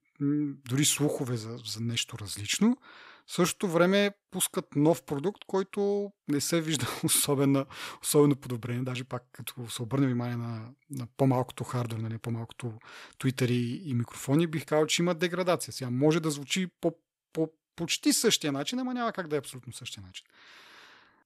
дори слухове за, за нещо различно. В същото време пускат нов продукт, който не се вижда особено, особено подобрение. Даже пак като се обърнем внимание на, на по-малкото хардвер, на нали, по-малкото твитъри и микрофони, бих казал, че има деградация. Сега може да звучи по, по почти същия начин, ама няма как да е абсолютно същия начин.